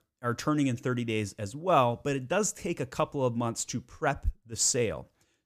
are turning in 30 days as well, but it does take a couple of months to prep the sale.